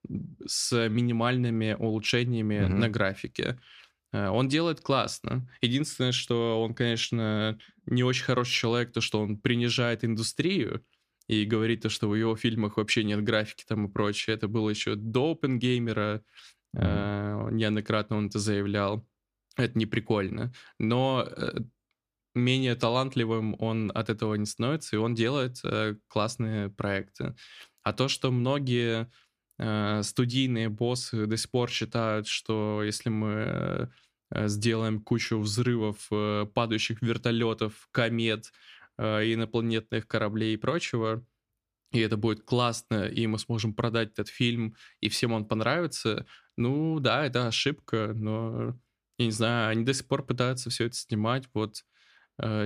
с минимальными улучшениями угу. на графике. Он делает классно. Единственное, что он, конечно, не очень хороший человек то, что он принижает индустрию и говорит то, что в его фильмах вообще нет графики там и прочее. Это было еще до «Опенгеймера». Mm. неоднократно он это заявлял. Это неприкольно. Но менее талантливым он от этого не становится и он делает классные проекты. А то, что многие студийные боссы до сих пор считают, что если мы сделаем кучу взрывов, падающих вертолетов, комет, инопланетных кораблей и прочего, и это будет классно, и мы сможем продать этот фильм, и всем он понравится, ну да, это ошибка, но, я не знаю, они до сих пор пытаются все это снимать, вот